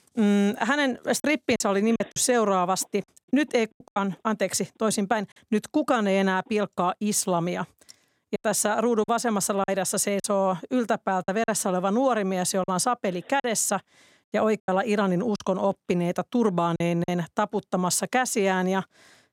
Hänen strippinsä oli nimetty seuraavasti, nyt ei kukaan, anteeksi toisinpäin, nyt kukaan ei enää pilkkaa islamia – ja tässä ruudun vasemmassa laidassa seisoo yltäpäältä veressä oleva nuori mies, jolla on sapeli kädessä ja oikealla Iranin uskon oppineita turbaaneineen taputtamassa käsiään. Ja